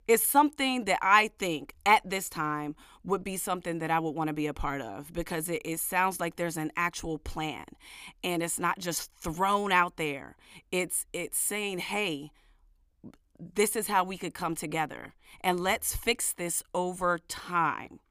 is something that I think at this time would be something that I would want to be a part of because it, it sounds like there's an actual plan and it's not just thrown out there. It's it's saying, Hey, this is how we could come together and let's fix this over time.